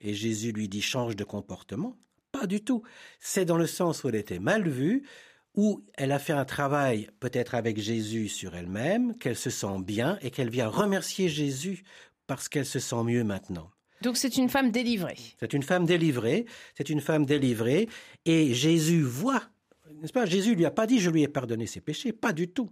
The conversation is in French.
et Jésus lui dit change de comportement, pas du tout, c'est dans le sens où elle était mal vue, où elle a fait un travail peut-être avec Jésus sur elle-même, qu'elle se sent bien, et qu'elle vient remercier Jésus parce qu'elle se sent mieux maintenant. Donc c'est une femme délivrée. C'est une femme délivrée. C'est une femme délivrée. Et Jésus voit. N'est-ce pas? Jésus lui a pas dit je lui ai pardonné ses péchés. Pas du tout.